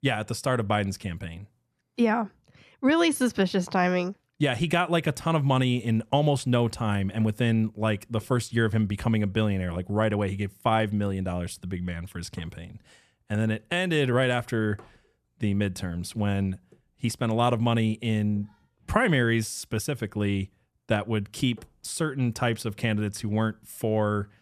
yeah, at the start of Biden's campaign. Yeah. Really suspicious timing. Yeah. He got like a ton of money in almost no time. And within like the first year of him becoming a billionaire, like right away, he gave $5 million to the big man for his campaign. And then it ended right after the midterms when he spent a lot of money in primaries specifically that would keep certain types of candidates who weren't for